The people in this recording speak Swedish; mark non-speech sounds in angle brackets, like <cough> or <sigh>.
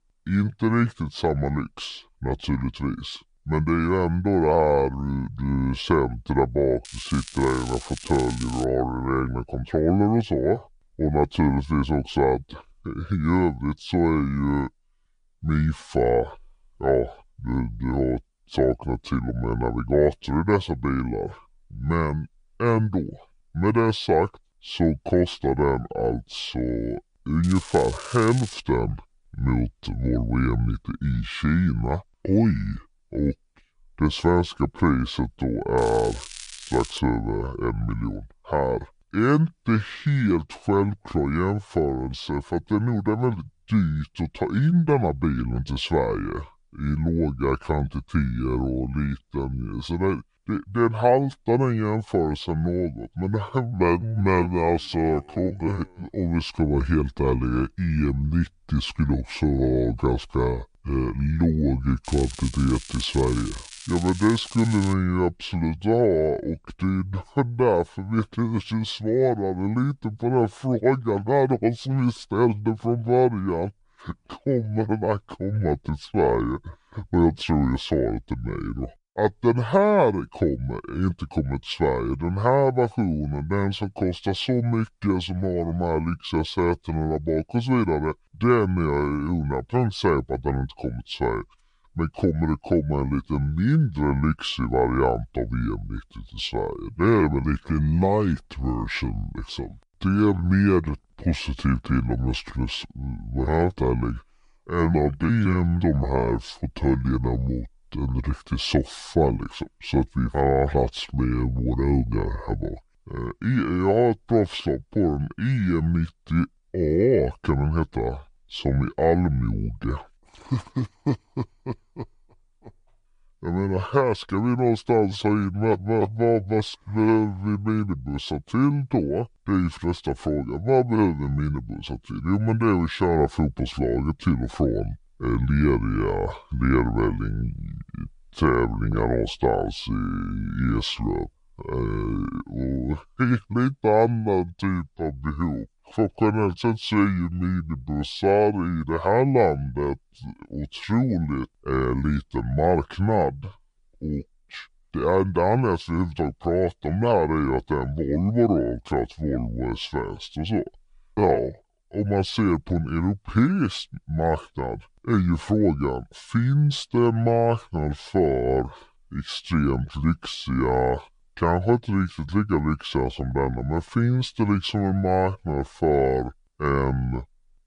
inte riktigt samma lyx naturligtvis. Men det är ju ändå det här du sänter där bak. Du sitter där i fotölj, du dina fåtöljer och har egna kontroller och så. Och naturligtvis också att i övrigt så är ju Mifa. Ja, du, du har saknat till och med navigator i dessa bilar. Men ändå. Med det sagt så kostar den alltså ungefär hälften mot Volvo M90 i Kina. Oj! Och det svenska priset då är strax över en miljon. Här är inte helt självklar jämförelse för att det är, nog, det är väldigt dyrt att ta in den här bilen till Sverige i låga kvantiteter och liten. Den det, det haltar den jämförelse något. Men, men, men alltså, kom, om vi ska vara helt ärliga. EM90 skulle också vara ganska eh, låg kvantitet i Sverige. Ja, men det skulle den ju absolut ha. Och det är därför vi är svarade lite på den här frågan där då, som vi ställde från början. Kommer den här komma till Sverige? Och jag tror jag svaret är nej då. Att den här kommer, inte kommer till Sverige. Den här versionen, den som kostar så mycket, som har de här lyxiga sätena där bak och så vidare. Den är jag 100% säker på att den inte kommer till Sverige. Men kommer det komma en lite mindre lyxig variant av EM90 till Sverige? Det är En, en liten lite lite light version liksom. liksom. Det är mer positivt till om jag skulle vara ja. är helt ärlig. En av M- de här fåtöljerna mot en riktig soffa liksom. Så att vi får plats med våra ungar här bak. Eh, jag har ett bra förslag på den. EM90A kan den heta. Som i allmoge. <laughs> Jag menar, här ska vi någonstans ha in vad va, va, va, va vi minibussar till då. Det är ju första frågan, Vad behöver vi minibussar till? Jo, men det är att köra fotbollslaget till och från leriga tävlingar någonstans i Eslöv. Eh, och eh, lite annan typ av behov. Kroppskionellt sett så är ju minibussar i det här landet otroligt eh, liten marknad. Och det enda anledningen till att vi överhuvudtaget pratar om det här är ju att det är en Volvo då. Och klart, Volvo är svensk och så. ja. Om man ser på en europeisk marknad är ju frågan. Finns det en marknad för extremt lyxiga, kanske inte riktigt lika lyxiga som denna. Men finns det liksom en marknad för en